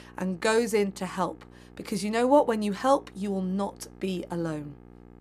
and goes in to help because you know what when you help you will not be alone